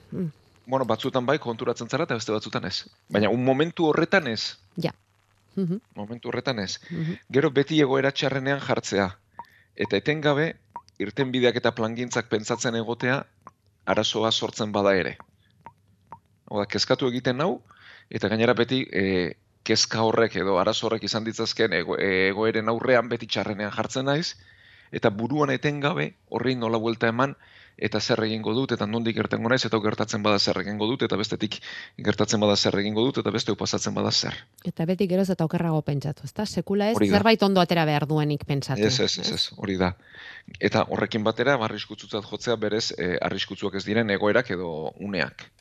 Bueno, batzutan bai konturatzen zara eta beste batzutan ez. Baina un momentu horretan ez. Ja. Mm -hmm. Momentu horretan ez. Mm -hmm. Gero beti egoera txarrenean jartzea eta etengabe irten bideak eta plangintzak pentsatzen egotea arazoa sortzen bada ere. Oda, kezkatu egiten hau, eta gainera beti e, kezka horrek edo arazo horrek izan ditzazken ego egoeren aurrean beti txarrenean jartzen naiz eta buruan etengabe horri nola vuelta eman eta zer egingo dut eta nondik gertengo naiz eta gertatzen bada zer egingo dut eta bestetik gertatzen bada zer egingo dut eta beste pasatzen bada zer eta beti geroz eta okerrago pentsatu ezta sekula ez horri zerbait da. ondo atera behar duenik pentsatu yes, ez ez ez hori da eta horrekin batera arriskutzutzat jotzea berez e, arriskutzuak ez diren egoerak edo uneak